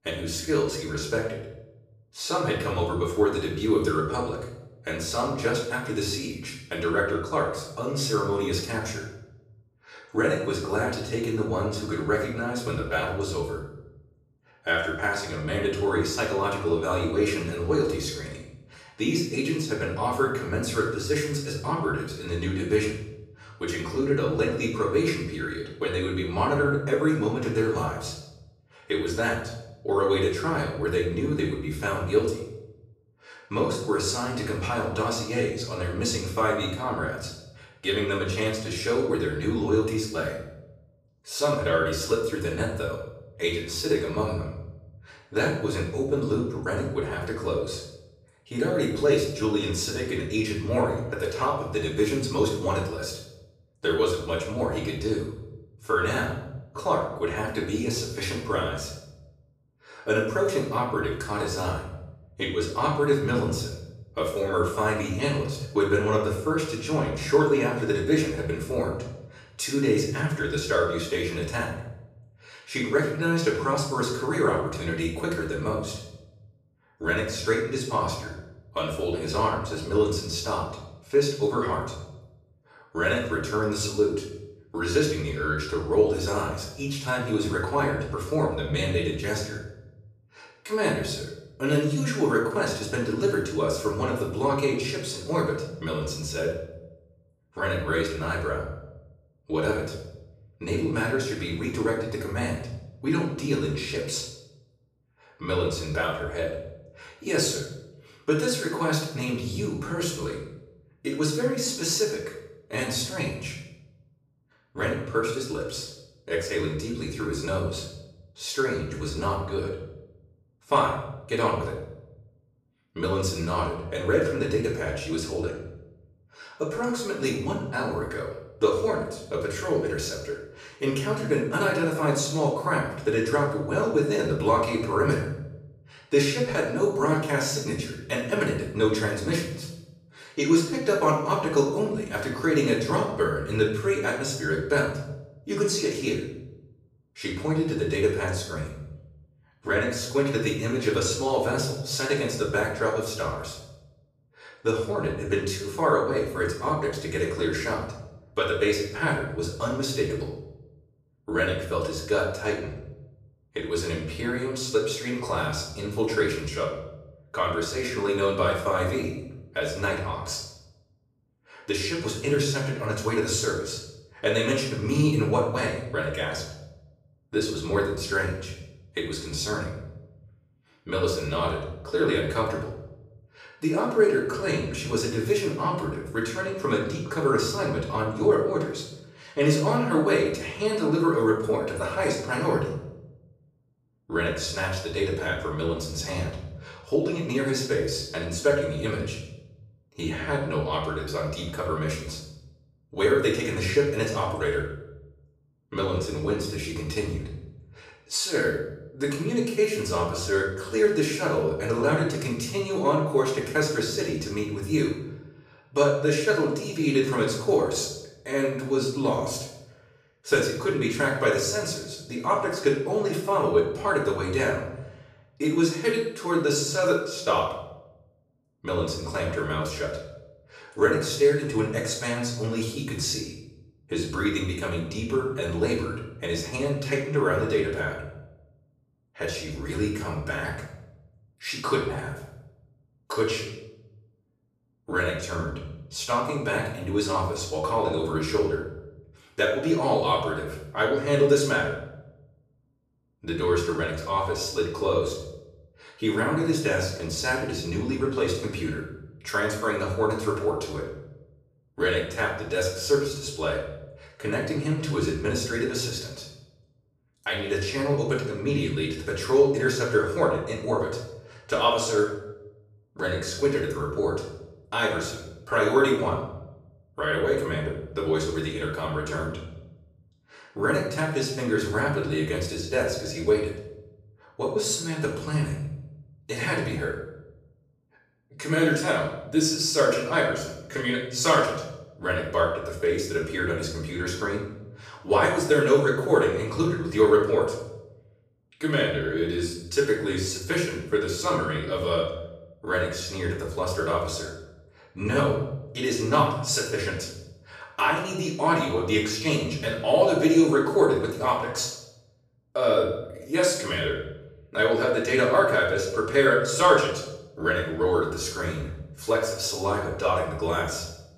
and whose skills he respected some had come over before the debut of the republic. And some just after the siege and Director Clark's unceremonious capture. Rennick was glad to take in the ones who could recognize when the battle was over. After passing a mandatory psychological evaluation and loyalty screening, these agents had been offered commensurate positions as operatives in the new division, which included a lengthy probation period when they would be monitored every moment of their lives. It was that, or await a trial where they knew they would be found guilty. Most were assigned to compile dossiers on their missing 5e comrades, giving them a chance to show where their new loyalties lay. Some had already slipped through the net, though, Agent Sittig among them. That was an open loop Rennick would have to close. He'd already placed Julian Sittig and Agent Morey at the top of the division's most wanted list. There wasn't much more he could do. For now, Clark would have to be a sufficient prize. An approaching operative caught his eye. It was Operative Millenson, a former Five E analyst who had been one of the first to join shortly after the division had been formed, two days after the Starview station attack. She'd recognized a prosperous career opportunity quicker than most. Rennick straightened his posture, unfolding his arms as Millenson stopped, fist over heart. Rennick returned the salute, resisting the urge to roll his eyes each time he was required to perform the mandated gesture. Commander, sir. An unusual request has been delivered to us from one of the blockade ships in orbit, Millenson said. Rennick raised an eyebrow. What of it? Naval matters should be redirected to command. We don't deal in ships. Millenson bowed her head. Yes, sir. But this request named you personally. It was very specific and strange. Rennick pursed his lips, exhaling deeply through his nose. Strange was not good. Fine. Get on with it. Millinson nodded and read from the datapad she was holding. Approximately one hour ago, the Hornet, a patrol interceptor, encountered an unidentified small craft that had dropped well within the blockade perimeter. The ship had no broadcast signature and emanated no transmissions. It was picked up on optical only after creating a drop burn in the pre atmospheric belt. You can see it here. She pointed to the datapad screen. Rennick squinted at the image of a small vessel sent against the backdrop of stars. The Hornet had been too far away for its optics to get a clear shot, but the basic pattern was unmistakable. Rennick felt his gut tighten. It was an Imperium Slipstream class infiltration shuttle, conversationally known by 5E as Nighthawks. The ship was intercepted on its way to the surface, and they mentioned me in what way? Rennick asked. This was more than strange. It was concerning. Millicent nodded, clearly uncomfortable. The operator claimed she was a division operative returning from a deep cover assignment on your orders and is on her way to hand deliver a report of the highest priority. Rennick snatched the datapad from Millinson's hand, holding it near his face and inspecting the image. He had no operatives on deep cover missions. Where have they taken the ship and its operator? Millinson winced as she continued. Sir, the communications officer cleared the shuttle and allowed it to continue on course to Kestra City to meet with you, but the shuttle deviated from its course and was lost. Since it couldn't be tracked by the sensors, the optics could only follow it part of the way down. It was headed toward the south. Stop. Millenson clamped her mouth shut. Rennick stared into an expanse only he could see. His breathing becoming deeper and labored, and his hand tightened around the datapad. Had she really come back? She couldn't have. Could she? Rennick turned, stalking back into his office while calling over his shoulder. That will be all operative. I will handle this matter. The doors to Rennick's office slid closed. He rounded his desk and sat at his newly replaced computer, transferring the Hornet's report to it. Rennick tapped the desk's surface display, connecting him to his administrative assistant. I need a channel opened immediately to the patrol interceptor Hornet in orbit. To Officer. Rennick squinted at the report. Iverson, Priority One. Right away, Commander, the voice over the intercom returned. Rennick tapped his fingers rapidly against his desk as he waited. What was Samantha planning? It had to be her. Commander Tau, this is Sergeant Iverson, Communi. Sergeant! Rennick barked at the face that appeared on his computer screen. Why was there no recording included with your report? Commander, it is typically sufficient for the summary of a. Rennick sneered at the flustered officer. No, it is not sufficient. I need the audio of the exchange and all the video recorded with the optics. Uh. yes, Commander. I will have the data archivist prepare. A... Sergeant! Rennick roared at the screen, flecks of saliva dotting the glass.